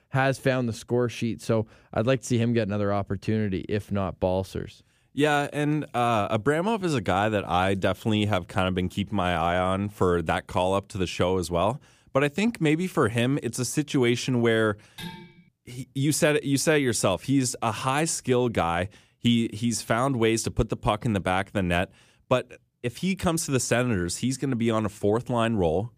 has found the score sheet. So I'd like to see him get another opportunity, if not Balser's. Yeah, and uh, Abramov is a guy that I definitely have kind of been keeping my eye on for that call up to the show as well. But I think maybe for him, it's a situation where he, you said it, you said it yourself, he's a high skill guy. He he's found ways to put the puck in the back of the net. But if he comes to the Senators, he's going to be on a fourth line role.